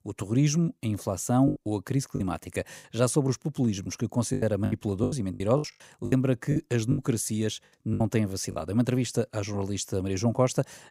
o terrorismo, a inflação ou a crise climática. Já sobre os populismos que considera manipuladores e mentirosos, lembra que as democracias não têm vacilado. Em uma entrevista à jornalista Maria João Costa,